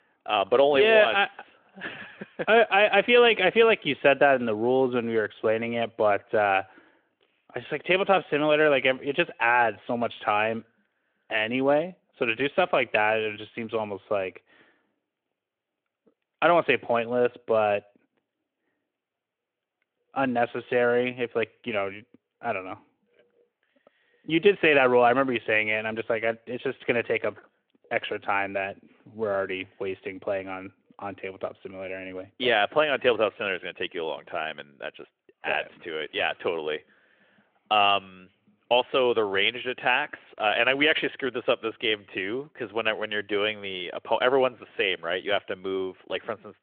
but only yeah, once I- I, I i feel like i feel like you said that in the rules when we were explaining it but uh i just like tabletop simulator like it just adds so much time anyway so to do stuff like that it just seems almost like i don't want to say pointless but unnecessary if like you know you, i don't know you did say that rule i remember you saying it and i'm just like I, it's just gonna take up extra time that we're already wasting playing on on tabletop simulator, anyway. But. Yeah, playing on tabletop simulator is going to take you a long time, and that just adds to it. Yeah, totally. Um, also, the ranged attacks, uh, and I, we actually screwed this up this game too, because when I, when you're doing the op- everyone's the same, right? You have to move. Like for instance,